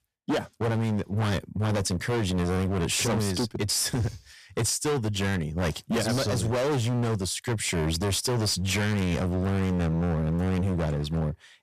Yeah. What I mean why why that's encouraging is I think what it shows it's. It's still the journey, like yes, as, as well as you know the scriptures, there's still this journey of learning them more and learning who God is more.